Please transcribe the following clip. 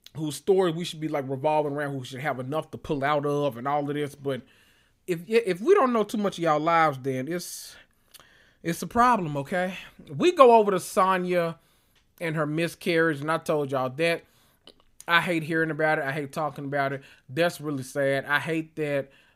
whose story we should be like revolving around, who should have enough to pull out of and all of this. But if if we don't know too much of y'all lives, then it's it's a problem. Okay, we go over to Sonya. And her miscarriage and I told y'all that. I hate hearing about it. I hate talking about it. That's really sad. I hate that